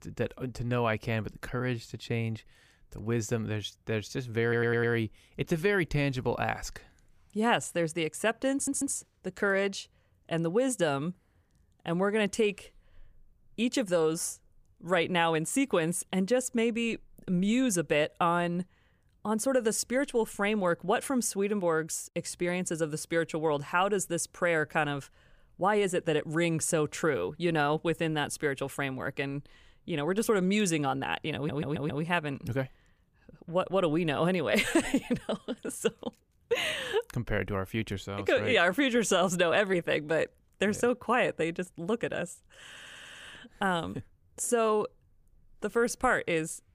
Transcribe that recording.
that to know i can but the courage to change the wisdom there's there's just very it's a very tangible ask yes there's the acceptance the courage and the wisdom and we're going to take each of those right now in sequence and just maybe muse a bit on on sort of the spiritual framework what from swedenborg's experiences of the spiritual world how does this prayer kind of why is it that it rings so true you know within that spiritual framework and you know we're just sort of musing on that you know we haven't okay what, what do we know anyway you know, so. compared to our future selves co- right? yeah our future selves know everything but they're yeah. so quiet they just look at us um, yeah. so the first part is